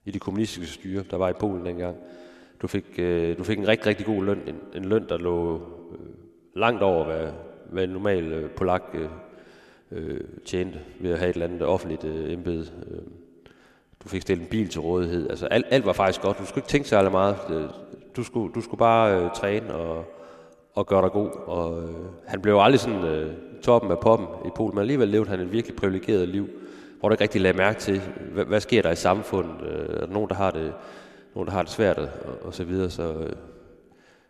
i de kommunistiske styre, der var i Polen dengang. Du fik øh, du fik en rigtig rigtig god løn, en, en løn der lå øh, langt over hvad, hvad en normal øh, polak øh, tjente ved at have et eller andet offentligt øh, embede. Øh du fik stillet en bil til rådighed. Altså, alt, alt, var faktisk godt. Du skulle ikke tænke så meget. Du skulle, du skulle bare øh, træne og, og, gøre dig god. Og, øh, han blev jo aldrig sådan øh, toppen af poppen i Polen, men alligevel levde han et virkelig privilegeret liv, hvor du ikke rigtig lagde mærke til, h- hvad, sker der i samfundet? Øh, der nogen, der har det, nogen, der har det svært? Og, og så videre. Så, øh,